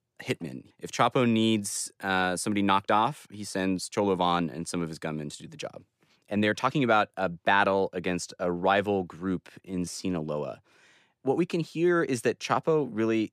hitmen. If Chapo needs uh, somebody knocked off, he sends Cholo Ivan and some of his gunmen to do the job. And they're talking about a battle against a rival group in Sinaloa. What we can hear is that Chapo really